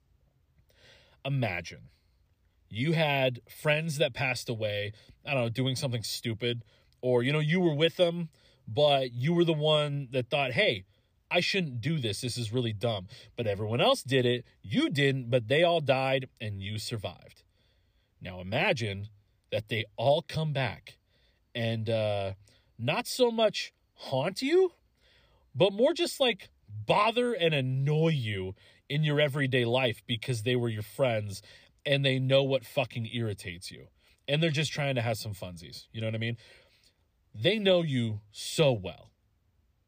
imagine you had friends that passed away i don't know doing something stupid or you know you were with them but you were the one that thought hey i shouldn't do this this is really dumb but everyone else did it you didn't but they all died and you survived now imagine that they all come back and uh, not so much haunt you but more just like bother and annoy you in your everyday life because they were your friends and they know what fucking irritates you. And they're just trying to have some funsies. You know what I mean? They know you so well.